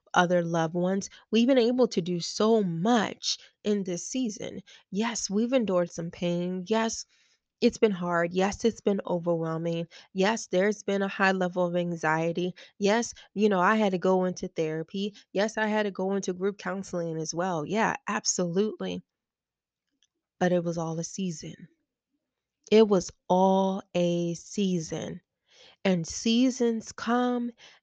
other loved ones. We've been able to do so much in this season. Yes, we've endured some pain. Yes, it's been hard. Yes, it's been overwhelming. Yes, there's been a high level of anxiety. Yes, you know, I had to go into therapy. Yes, I had to go into group counseling as well. Yeah, absolutely. But it was all a season. It was all a season, and seasons come